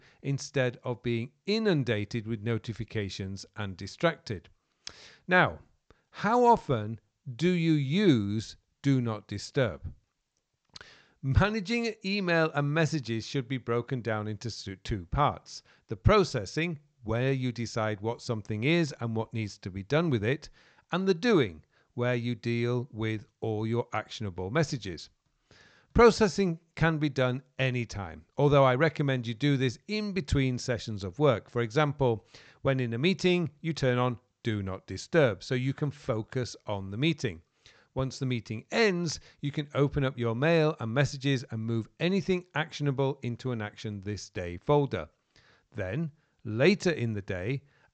instead of being inundated with notifications and distracted. Now, how often do you use Do Not Disturb? Managing email and messages should be broken down into two parts the processing, where you decide what something is and what needs to be done with it, and the doing, where you deal with all your actionable messages. Processing can be done anytime, although I recommend you do this in between sessions of work. For example, when in a meeting you turn on do not disturb so you can focus on the meeting. Once the meeting ends, you can open up your mail and messages and move anything actionable into an action this day folder. Then, later in the day,